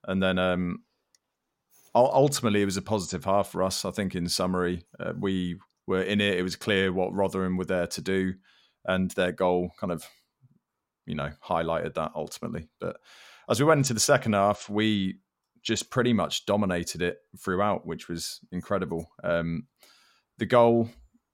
and then. Um, Ultimately, it was a positive half for us. I think, in summary, uh, we were in it. It was clear what Rotherham were there to do, and their goal kind of, you know, highlighted that. Ultimately, but as we went into the second half, we just pretty much dominated it throughout, which was incredible. Um, the goal,